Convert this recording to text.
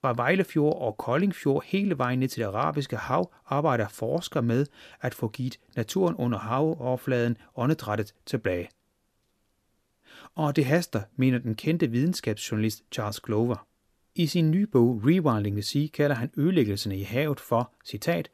Fra Vejlefjord og Koldingfjord hele vejen ned til det arabiske hav arbejder forskere med at få givet naturen under havoverfladen åndedrættet tilbage. Og det haster, mener den kendte videnskabsjournalist Charles Glover. I sin nye bog Rewilding the Sea kalder han ødelæggelserne i havet for, citat,